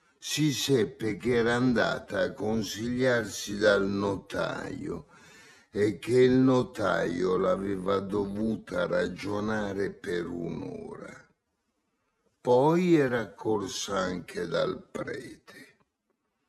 Si seppe che era andata a consigliarsi dal notaio e che il notaio l'aveva dovuta ragionare per un'ora. Poi era corsa anche dal prete.